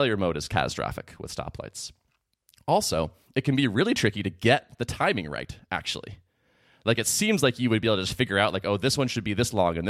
mode is catastrophic with stoplights. Also, it can be really tricky to get the timing right, actually. Like, it seems like you would be able to just figure out, like, oh, this one should be this long and